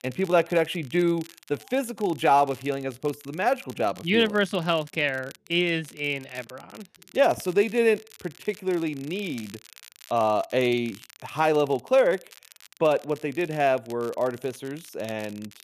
and people that could actually do the physical job of healing as opposed to the magical job of universal healing universal healthcare is in eberron yeah so they didn't particularly need uh a high level cleric but what they did have were artificers and